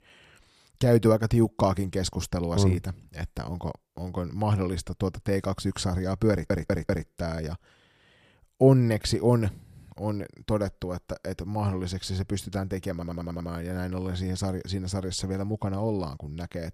käyty aika tiukkaakin keskustelua on. siitä, että onko, onko mahdollista tuota T21-sarjaa pyörittää ja onneksi on, on todettu, että, että mahdolliseksi se pystytään tekemään ja näin ollen siinä sarjassa vielä mukana ollaan, kun näkee,